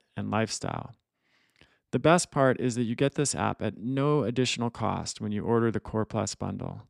and lifestyle. The best part is that you get this app at no additional cost when you order the Core Plus bundle.